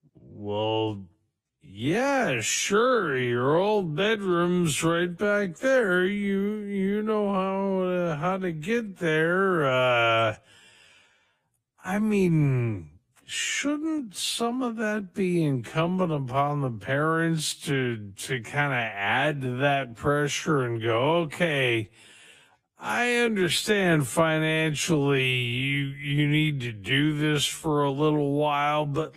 Well, yeah, sure, your old bedrooms right back there. You you know how how to get there. Uh, I mean, shouldn't some of that be incumbent upon the parents to, to kind of add to that pressure and go, okay, I understand financially you, you need to do this for a little while, but